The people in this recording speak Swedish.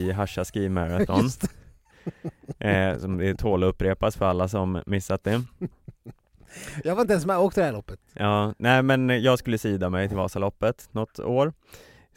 Harsha Ski Marathon eh, Som tål att upprepas för alla som missat det Jag var inte ens med och åkte det här loppet Ja, nej men jag skulle sida mig till Vasaloppet något år